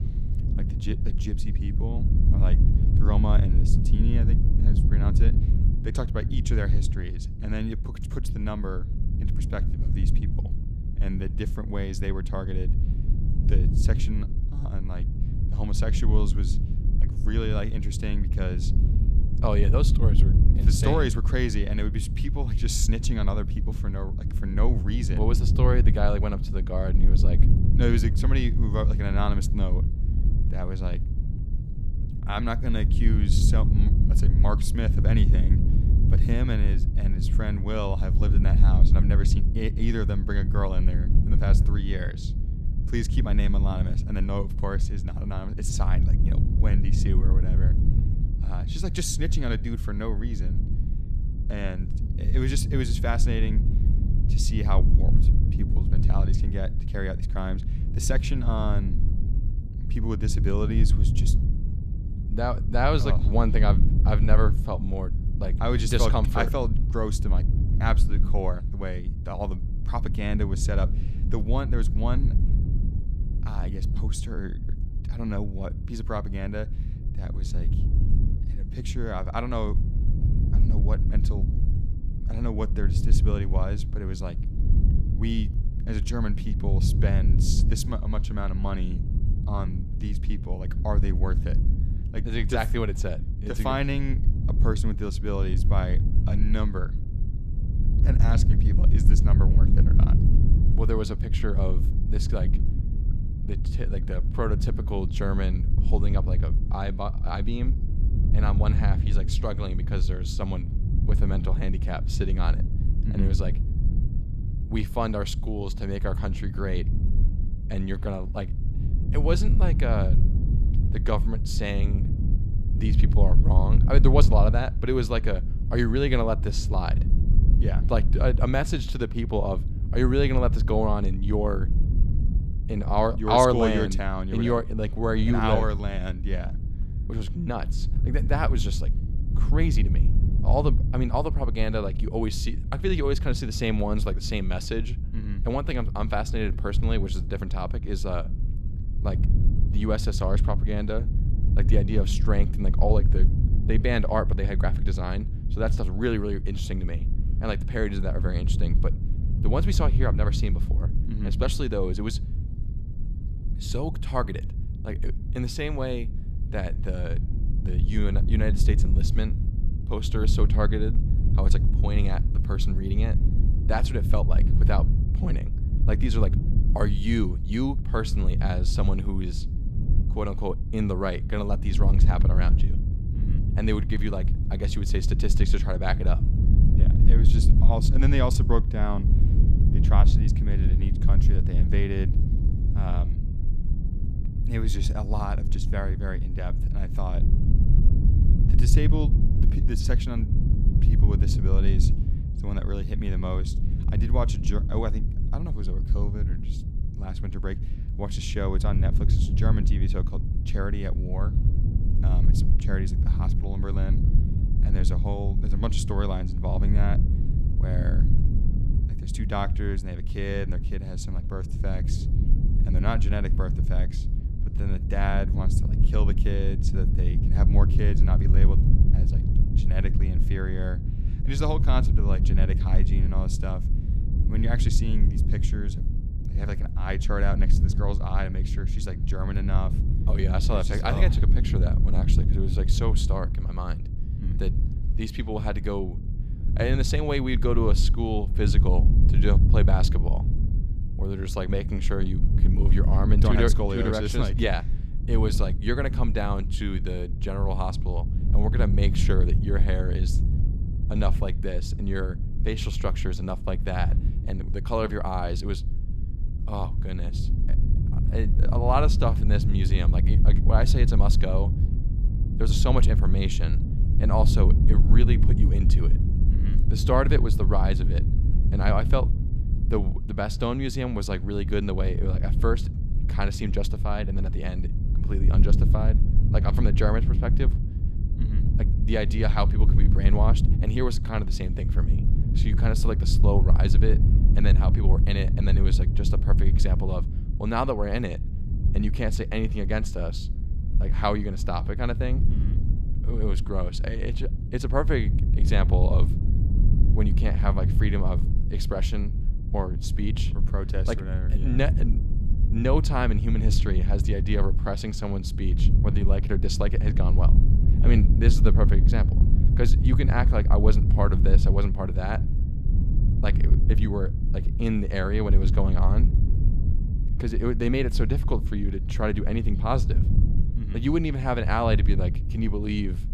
like the, gy- the gypsy people, or like the Roma and the Santini, I think as pronounced it. They talked about each of their histories, and then it put, puts the number into perspective of these people and the different ways they were targeted. The section on like the homosexuals was like really like interesting because. Oh yeah, those stories were insane. the stories were crazy, and it would be people like just snitching on other people for no like for no reason. What was the story? The guy like went up to the guard and he was like, "No, it was like somebody who wrote like an anonymous note that was like, i 'I'm not gonna accuse some, let's say Mark Smith of anything, but him and his and his friend Will have lived in that house, and I've never seen a- either of them bring a girl in there in the past three years. Please keep my name anonymous.' And the note, of course, is not anonymous. It's signed like you know Wendy Sue or whatever." She's uh, like just snitching on a dude for no reason, and it was just it was just fascinating to see how warped people's mentalities can get to carry out these crimes. The section on people with disabilities was just that. that was like oh. one thing I've I've never felt more like I was just discomfort. Felt, I felt gross to my absolute core the way all the propaganda was set up. The one there was one I guess poster or I don't know what piece of propaganda that was like. In a picture of I don't know I don't know what mental i don't know what their disability was but it was like we as a German people spend this much amount of money on these people like are they worth it like that's exactly def- what it said it's defining a, good- a person with disabilities by a number and asking people is this number worth it or not well there was a picture of this like the t- like the prototypical German holding up like a eye, bo- eye beam. And on one half, he's like struggling because there's someone with a mental handicap sitting on it. Mm-hmm. And it was like, we fund our schools to make our country great. And you're going to like, it wasn't like uh, the government saying these people are wrong. I mean, there was a lot of that, but it was like, a, are you really going to let this slide? Yeah. Like a, a message to the people of, are you really going to let this go on in your, in our, your our school, land, your town, in your, are, like where are in you our like, land? Yeah which was nuts like that, that was just like crazy to me all the i mean all the propaganda like you always see i feel like you always kind of see the same ones like the same message mm-hmm. and one thing I'm, I'm fascinated personally which is a different topic is uh like the ussr's propaganda like the idea of strength and like all like the they banned art but they had graphic design so that stuff's really really interesting to me and like the parodies of that are very interesting but the ones we saw here i've never seen before mm-hmm. and especially those it was so targeted like it, in the same way that the the UN, United States enlistment poster is so targeted, how it's like pointing at the person reading it. That's what it felt like without pointing. Like these are like, are you you personally as someone who is quote unquote in the right going to let these wrongs happen around you? Mm-hmm. And they would give you like I guess you would say statistics to try to back it up. Yeah, it was just also, and then they also broke down the atrocities committed in each country that they invaded. Um, it was just a lot of just very very in depth, and I thought the disabled the, the section on people with disabilities is the one that really hit me the most. I did watch a oh I think I don't know if it was over COVID or just last winter break. I Watched a show. It's on Netflix. It's a German TV show called Charity at War. Um, it's a charity's like the hospital in Berlin, and there's a whole there's a bunch of storylines involving that, where like there's two doctors and they have a kid and their kid has some like birth defects, and they're not genetic birth defects. But then the dad wants to like kill the kids so that they can have more kids and not be labeled as like genetically inferior, and there's the whole concept of like genetic hygiene and all this stuff. When you're actually seeing these pictures, they have like an eye chart out next to this girl's eye to make sure she's like German enough. Oh yeah, I saw that. Just, pic- uh. I think I took a picture of that one actually because it was like so stark in my mind mm. that these people had to go. In the same way, we'd go to a school physical to do- play basketball. Or they're just like making sure you can move your arm into your skull. Yeah. It was like, you're going to come down to the general hospital and we're going to make sure that your hair is enough like this and your facial structure is enough like that and the color of your eyes. It was, oh goodness. It, it, a lot of stuff in this museum, like it, when I say it's a must go, there's so much information and also it really put you into it. Mm-hmm. The start of it was the rise of it. And I, I felt the The Best stone Museum was like really good in the way it was like at first it kind of seemed justified and then at the end completely unjustified. Like I'm from the German perspective, mm-hmm. like the idea how people could be brainwashed and here was kind of the same thing for me. So you kind of saw like the slow rise of it and then how people were in it and then it was like just a perfect example of well now that we're in it and you can't say anything against us, like how are you gonna stop it kind of thing. Mm-hmm. It, it was gross. It's it, it's a perfect example of when you can't have like freedom of expression or speech or protest like, yeah. no, no time in human history has the idea of repressing someone's speech whether you like it or dislike it has gone well yeah. i mean this is the perfect example because you can act like i wasn't part of this i wasn't part of that like if you were like in the area when it was going on because they made it so difficult for you to try to do anything positive mm-hmm. like, you wouldn't even have an ally to be like can you believe